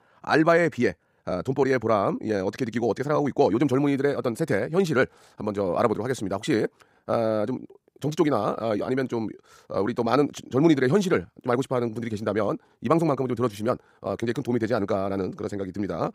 알바에 비해, 어, 돈벌이의 보람, 예, 어떻게 느끼고 어떻게 살아가고 있고 요즘 젊은이들의 어떤 세태, 현실을 한번저 알아보도록 하겠습니다. 혹시 아좀 정치 쪽이나 아 아니면 좀아 우리 또 많은 젊은이들의 현실을 좀 알고 싶어하는 분들이 계신다면 이 방송만큼은 좀 들어주시면 어아 굉장히 큰 도움이 되지 않을까라는 그런 생각이 듭니다.